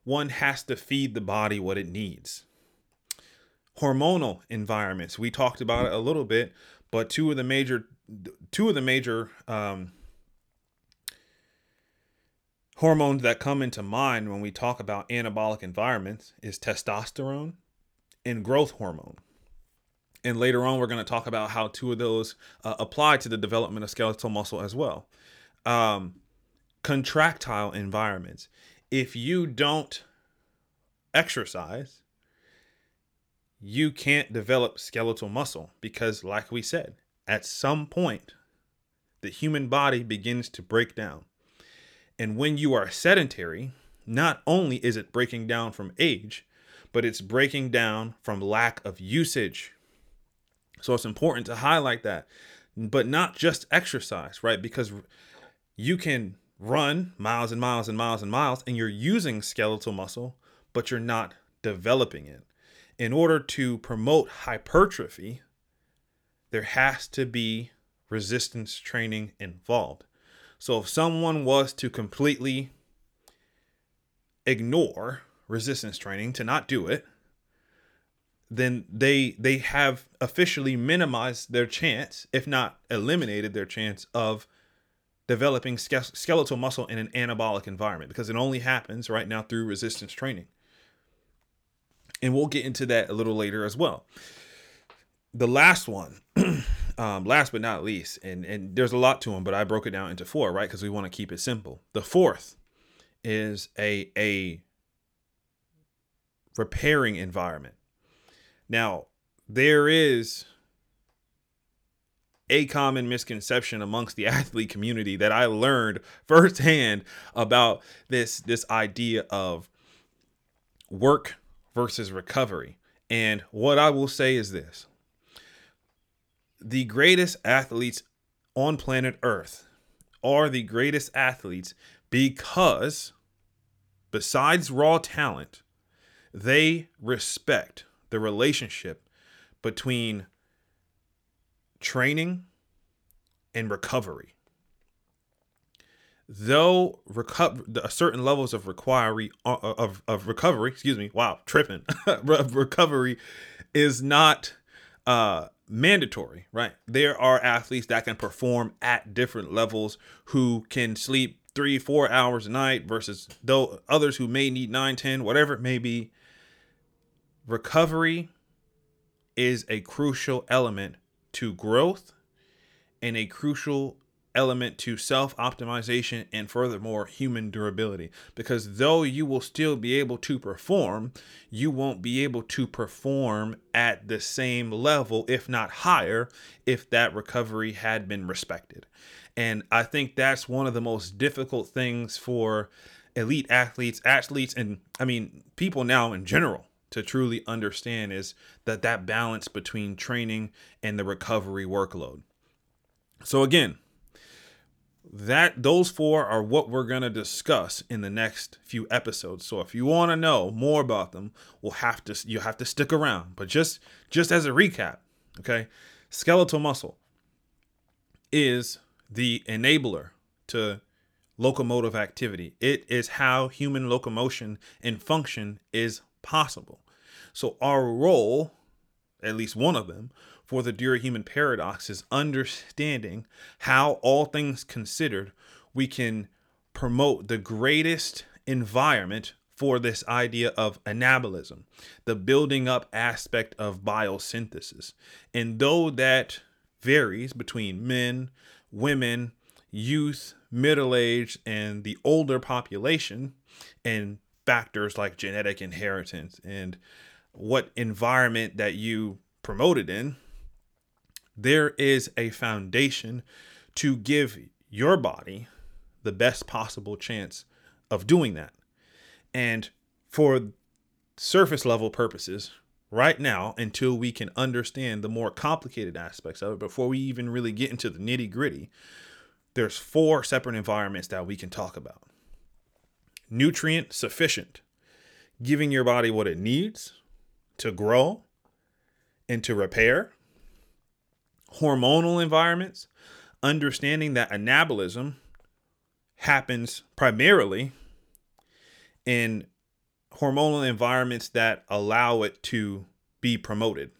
one has to feed the body what it needs. Hormonal environments, we talked about it a little bit, but two of the major two of the major um, hormones that come into mind when we talk about anabolic environments is testosterone and growth hormone and later on we're going to talk about how two of those uh, apply to the development of skeletal muscle as well um, contractile environments if you don't exercise you can't develop skeletal muscle because like we said at some point, the human body begins to break down. And when you are sedentary, not only is it breaking down from age, but it's breaking down from lack of usage. So it's important to highlight that, but not just exercise, right? Because you can run miles and miles and miles and miles and you're using skeletal muscle, but you're not developing it. In order to promote hypertrophy, there has to be resistance training involved. So, if someone was to completely ignore resistance training to not do it, then they, they have officially minimized their chance, if not eliminated their chance, of developing ske- skeletal muscle in an anabolic environment because it only happens right now through resistance training. And we'll get into that a little later as well. The last one um last but not least and, and there's a lot to them but I broke it down into four right because we want to keep it simple the fourth is a a repairing environment now there is a common misconception amongst the athlete community that I learned firsthand about this this idea of work versus recovery and what I will say is this: the greatest athletes on planet earth are the greatest athletes because besides raw talent they respect the relationship between training and recovery though recover certain levels of recovery, of of recovery excuse me wow tripping Re- recovery is not uh Mandatory, right? There are athletes that can perform at different levels who can sleep three, four hours a night versus though others who may need nine, ten, whatever it may be. Recovery is a crucial element to growth and a crucial element to self-optimization and furthermore human durability because though you will still be able to perform you won't be able to perform at the same level if not higher if that recovery had been respected and i think that's one of the most difficult things for elite athletes athletes and i mean people now in general to truly understand is that that balance between training and the recovery workload so again that those four are what we're gonna discuss in the next few episodes. So if you want to know more about them, we'll have to you have to stick around. But just, just as a recap, okay, skeletal muscle is the enabler to locomotive activity, it is how human locomotion and function is possible. So our role, at least one of them. For the dear human paradox is understanding how, all things considered, we can promote the greatest environment for this idea of anabolism, the building up aspect of biosynthesis. And though that varies between men, women, youth, middle age, and the older population, and factors like genetic inheritance and what environment that you promote it in there is a foundation to give your body the best possible chance of doing that and for surface level purposes right now until we can understand the more complicated aspects of it before we even really get into the nitty gritty there's four separate environments that we can talk about nutrient sufficient giving your body what it needs to grow and to repair hormonal environments understanding that anabolism happens primarily in hormonal environments that allow it to be promoted